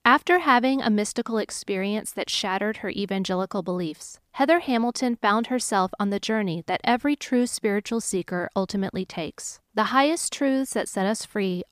After having a mystical experience that shattered her evangelical beliefs, Heather Hamilton found herself on the journey that every true spiritual seeker ultimately takes. The highest truths that set us free